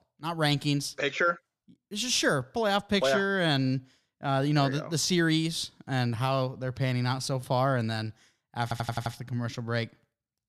Not rankings. Picture. It's just sure playoff picture playoff. and uh, you know you the, the series and how they're panning out so far. And then after the commercial break,